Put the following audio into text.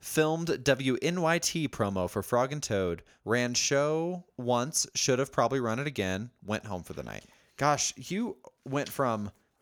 filmed W N Y T promo for Frog and Toad, ran show once, should have probably run it again, went home for the night. Gosh, you went from